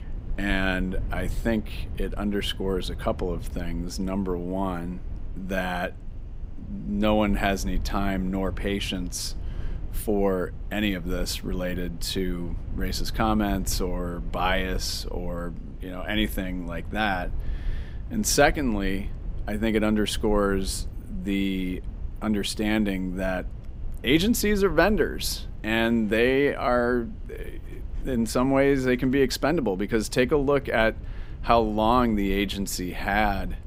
And I think it underscores a couple of things. Number one, that no one has any time nor patience for any of this related to racist comments or bias or you know anything like that and secondly i think it underscores the understanding that agencies are vendors and they are in some ways they can be expendable because take a look at how long the agency had